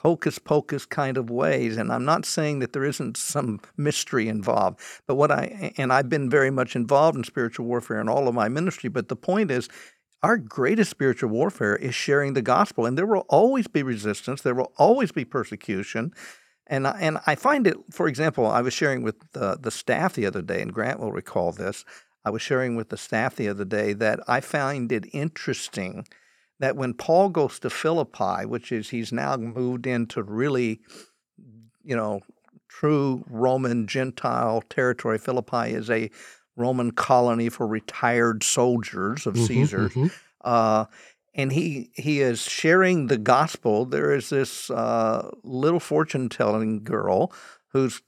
hocus pocus kind of ways. And I'm not saying that there isn't some mystery involved, but what I and I've been very much involved in spiritual warfare in all of my ministry. But the point is. Our greatest spiritual warfare is sharing the gospel, and there will always be resistance. There will always be persecution, and and I find it. For example, I was sharing with the staff the other day, and Grant will recall this. I was sharing with the staff the other day that I find it interesting that when Paul goes to Philippi, which is he's now moved into really, you know, true Roman Gentile territory. Philippi is a Roman colony for retired soldiers of mm-hmm, Caesar, mm-hmm. uh, and he, he is sharing the gospel. There is this uh, little fortune telling girl who's